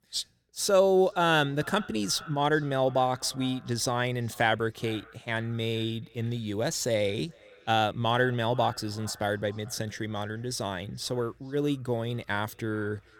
So, um, the company's modern mailbox, we design and fabricate handmade in the USA. Uh, modern mailbox is inspired by mid century modern design. So, we're really going after